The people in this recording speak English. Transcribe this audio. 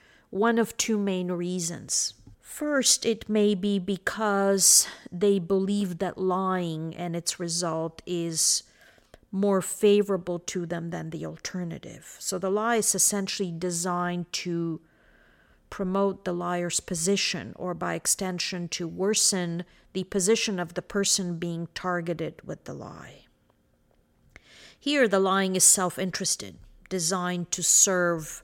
one of two main reasons. First, it may be because they believe that lying and its result is more favorable to them than the alternative. So the lie is essentially designed to. Promote the liar's position, or by extension, to worsen the position of the person being targeted with the lie. Here, the lying is self interested, designed to serve